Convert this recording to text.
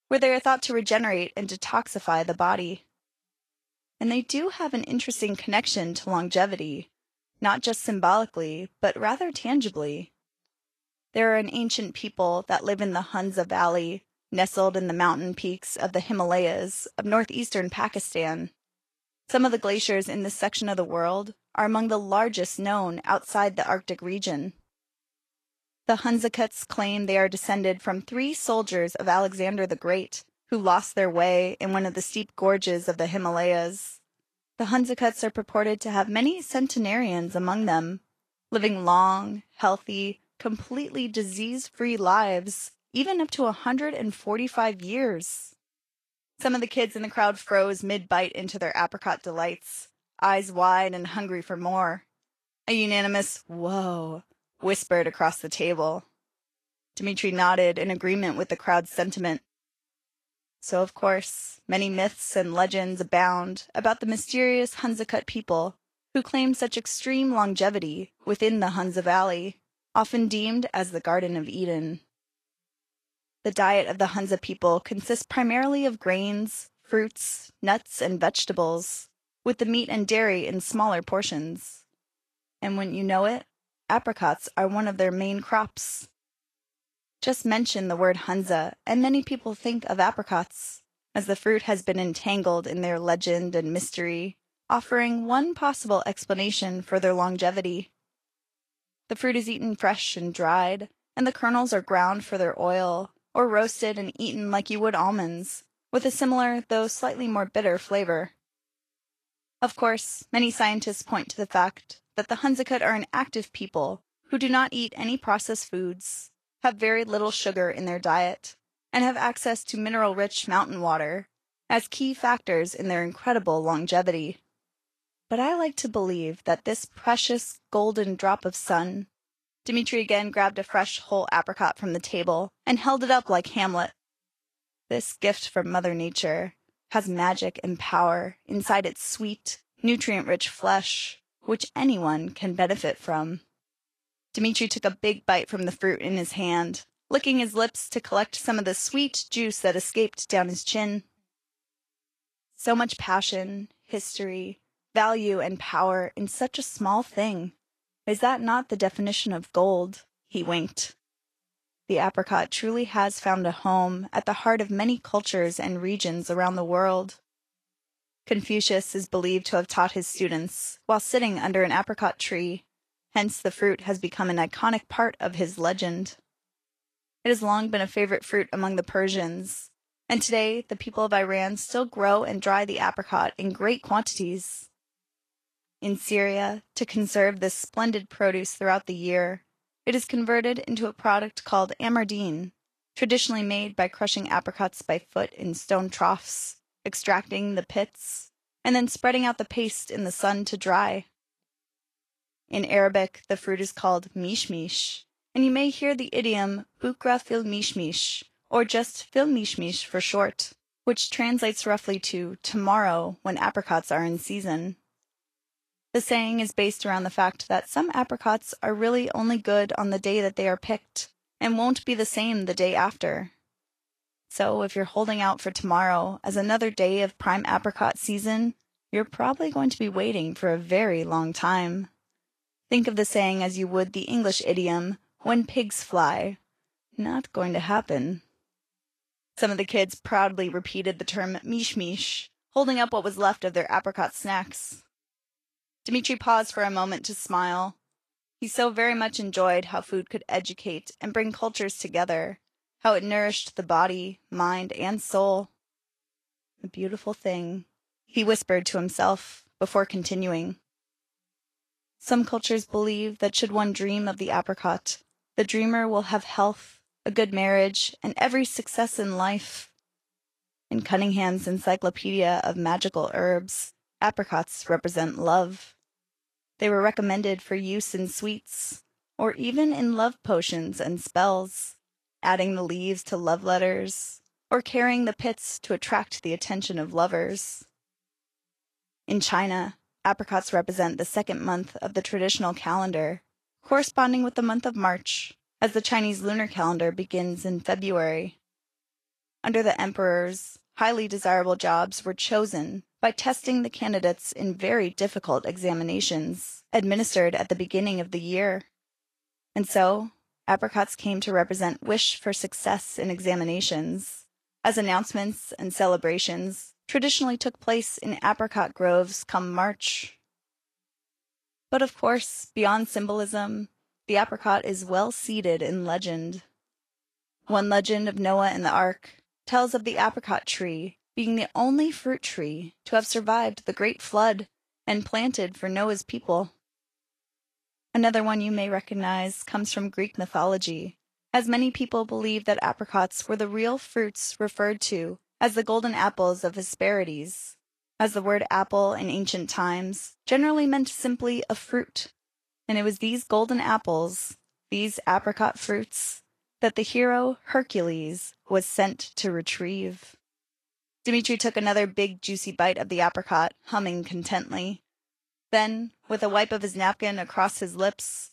where they are thought to regenerate and detoxify the body and they do have an interesting connection to longevity not just symbolically but rather tangibly there are an ancient people that live in the hunza valley nestled in the mountain peaks of the himalayas of northeastern pakistan some of the glaciers in this section of the world are among the largest known outside the arctic region the hunzakuts claim they are descended from three soldiers of alexander the great who lost their way in one of the steep gorges of the Himalayas? The Hunzikuts are purported to have many centenarians among them, living long, healthy, completely disease free lives, even up to 145 years. Some of the kids in the crowd froze mid bite into their apricot delights, eyes wide and hungry for more. A unanimous, whoa, whispered across the table. Dimitri nodded in agreement with the crowd's sentiment. So, of course, many myths and legends abound about the mysterious Hunza Cut people who claim such extreme longevity within the Hunza Valley, often deemed as the Garden of Eden. The diet of the Hunza people consists primarily of grains, fruits, nuts, and vegetables, with the meat and dairy in smaller portions. And when you know it, apricots are one of their main crops. Just mention the word hunza, and many people think of apricots, as the fruit has been entangled in their legend and mystery, offering one possible explanation for their longevity. The fruit is eaten fresh and dried, and the kernels are ground for their oil, or roasted and eaten like you would almonds, with a similar, though slightly more bitter flavor. Of course, many scientists point to the fact that the Hunzakut are an active people who do not eat any processed foods. Have very little sugar in their diet and have access to mineral-rich mountain water as key factors in their incredible longevity. But I like to believe that this precious golden drop of sun, Dimitri again grabbed a fresh whole apricot from the table and held it up like Hamlet. This gift from Mother Nature has magic and power inside its sweet, nutrient-rich flesh, which anyone can benefit from dimitri took a big bite from the fruit in his hand licking his lips to collect some of the sweet juice that escaped down his chin so much passion history value and power in such a small thing is that not the definition of gold he winked. the apricot truly has found a home at the heart of many cultures and regions around the world confucius is believed to have taught his students while sitting under an apricot tree. Hence, the fruit has become an iconic part of his legend. It has long been a favorite fruit among the Persians, and today the people of Iran still grow and dry the apricot in great quantities. In Syria, to conserve this splendid produce throughout the year, it is converted into a product called amardine, traditionally made by crushing apricots by foot in stone troughs, extracting the pits, and then spreading out the paste in the sun to dry. In Arabic, the fruit is called mishmish, and you may hear the idiom bukra fil mishmish, or just fil mishmish for short, which translates roughly to tomorrow when apricots are in season. The saying is based around the fact that some apricots are really only good on the day that they are picked and won't be the same the day after. So, if you're holding out for tomorrow as another day of prime apricot season, you're probably going to be waiting for a very long time think of the saying as you would the english idiom when pigs fly not going to happen some of the kids proudly repeated the term mishmish holding up what was left of their apricot snacks dmitri paused for a moment to smile he so very much enjoyed how food could educate and bring cultures together how it nourished the body mind and soul a beautiful thing he whispered to himself before continuing some cultures believe that should one dream of the apricot, the dreamer will have health, a good marriage, and every success in life. In Cunningham's Encyclopedia of Magical Herbs, apricots represent love. They were recommended for use in sweets, or even in love potions and spells, adding the leaves to love letters, or carrying the pits to attract the attention of lovers. In China, Apricots represent the second month of the traditional calendar, corresponding with the month of March, as the Chinese lunar calendar begins in February. Under the emperors, highly desirable jobs were chosen by testing the candidates in very difficult examinations administered at the beginning of the year. And so, apricots came to represent wish for success in examinations, as announcements and celebrations traditionally took place in apricot groves come march but of course beyond symbolism the apricot is well seated in legend one legend of noah and the ark tells of the apricot tree being the only fruit tree to have survived the great flood and planted for noah's people another one you may recognize comes from greek mythology as many people believe that apricots were the real fruits referred to as the golden apples of Hesperides, as the word apple in ancient times generally meant simply a fruit. And it was these golden apples, these apricot fruits, that the hero Hercules was sent to retrieve. Dimitri took another big, juicy bite of the apricot, humming contently. Then, with a wipe of his napkin across his lips,